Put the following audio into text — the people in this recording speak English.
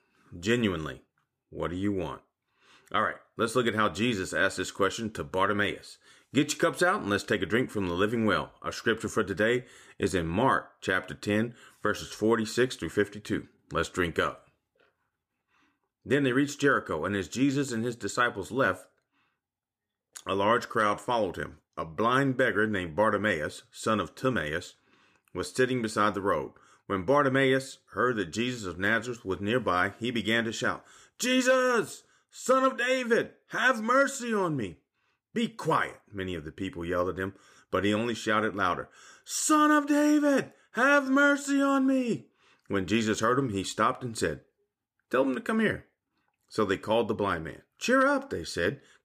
Genuinely, what do you want? All right, let's look at how Jesus asked this question to Bartimaeus. Get your cups out and let's take a drink from the living well. Our scripture for today is in Mark chapter 10, verses 46 through 52. Let's drink up. Then they reached Jericho, and as Jesus and his disciples left, a large crowd followed him. A blind beggar named Bartimaeus, son of Timaeus, was sitting beside the road. When Bartimaeus heard that Jesus of Nazareth was nearby, he began to shout, Jesus, son of David, have mercy on me. Be quiet, many of the people yelled at him, but he only shouted louder, Son of David, have mercy on me. When Jesus heard him, he stopped and said, Tell him to come here. So they called the blind man. Cheer up, they said.